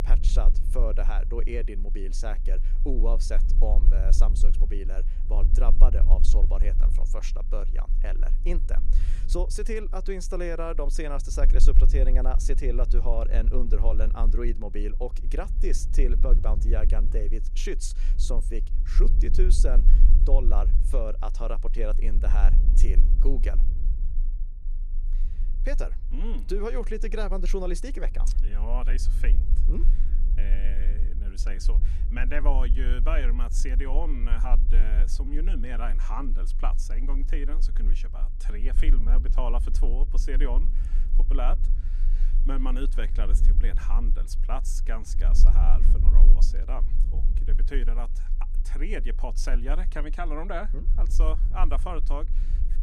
patchad för det här, då är din mobil säker oavsett om Samsungs mobiler var drabbade av sårbarheten från första början eller inte. Så se till att du installerar de senaste säkerhetsuppdateringarna. Se till att du har en underhållen Android-mobil. Och grattis till bounty jägaren David Schytts som fick 70 000 dollar för att ha rapporterat in det här till Google. Peter, mm. du har gjort lite grävande journalistik i veckan. Ja, det är så fint mm. eh, när du säger så. Men det var ju början med att CD-ON hade, som ju numera är en handelsplats, en gång i tiden så kunde vi köpa tre filmer och betala för två på CD-ON Populärt. Men man utvecklades till en handelsplats ganska så här för några år sedan. Och det betyder att tredjepartssäljare kan vi kalla dem det. Mm. Alltså andra företag